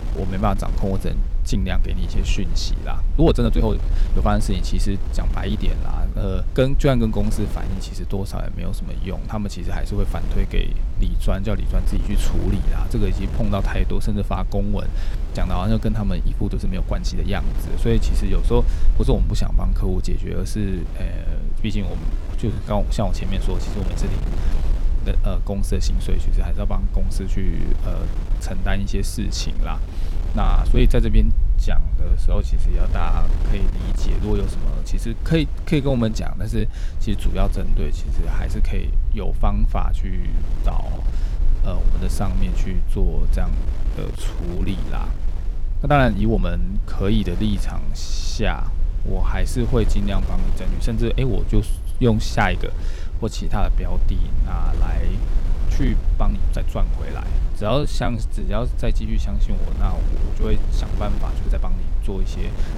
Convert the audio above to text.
我没办法掌控，我只能。尽量给你一些讯息啦。如果真的最后有发生事情，其实讲白一点啦，呃，跟就然跟公司反映，其实多少也没有什么用。他们其实还是会反推给李专，叫李专自己去处理啦。这个已经碰到太多，甚至发公文讲的好像跟他们一副都是没有关系的样子。所以其实有时候不是我们不想帮客户解决，而是呃，毕竟我们就是刚像我前面说，其实我们也是领呃公司的薪水，其实还是要帮公司去呃承担一些事情啦。那所以在这边讲的时候，其实要大家可以理解，如果有什么，其实可以可以跟我们讲。但是其实主要针对，其实还是可以有方法去找，呃，我们的上面去做这样的处理啦。那当然以我们可以的立场下，我还是会尽量帮你争取，甚至诶、欸、我就用下一个或其他的标的那来去。帮你再赚回来，只要相，只要再继续相信我，那我就会想办法，就是再帮你做一些